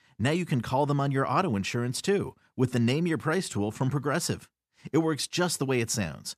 Now you can call them on your auto insurance too with the Name Your Price tool from Progressive. It works just the way it sounds.